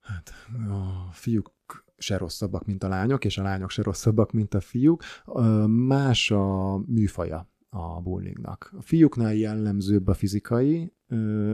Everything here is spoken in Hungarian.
Hát a fiúk se rosszabbak, mint a lányok, és a lányok se rosszabbak, mint a fiúk. A más a műfaja. A bullyingnak. A fiúknál jellemzőbb a fizikai,